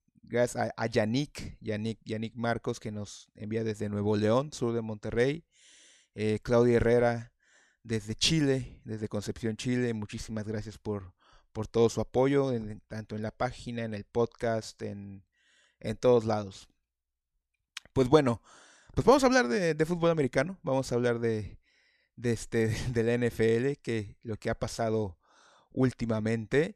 gracias a, a Yannick, Yannick Yannick Marcos que nos envía desde Nuevo León, sur de Monterrey eh, Claudia Herrera desde Chile, desde Concepción Chile, muchísimas gracias por por todo su apoyo en, tanto en la página en el podcast en, en todos lados. pues bueno, pues vamos a hablar de, de fútbol americano, vamos a hablar de, de este del nfl que lo que ha pasado últimamente